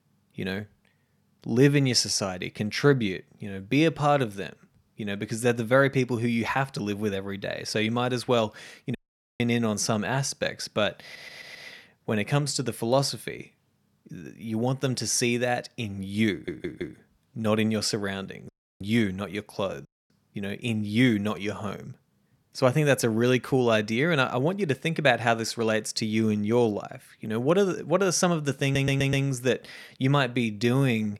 You know, live in your society, contribute, you know, be a part of them you know because they're the very people who you have to live with every day so you might as well you know join in on some aspects but when it comes to the philosophy you want them to see that in you not in your surroundings you not your clothes you know in you not your home so I think that's a really cool idea, and I want you to think about how this relates to you in your life. You know, what are the, what are some of the things that you might be doing